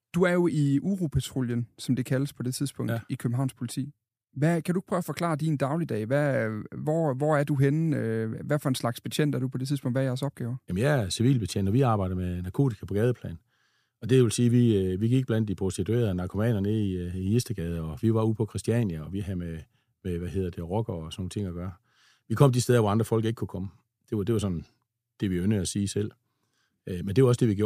Du er jo i Uru-patruljen, som det kaldes på det tidspunkt, ja. i Københavns politi. Hvad, kan du prøve at forklare din dagligdag? Hvad, hvor, hvor er du henne? Hvad for en slags betjent er du på det tidspunkt? Hvad er jeres opgaver? Jamen, jeg er civilbetjent, og vi arbejder med narkotika på gadeplan. Og det vil sige, at vi, vi gik blandt de prostituerede narkomaner ned i, i og vi var ude på Christiania, og vi havde med, med hvad hedder det, rocker og sådan nogle ting at gøre. Vi kom de steder, hvor andre folk ikke kunne komme. Det var, det var sådan det, vi ønskede at sige selv. Men det var også det, vi